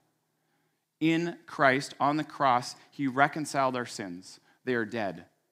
In Christ on the cross, He reconciled our sins, they are dead,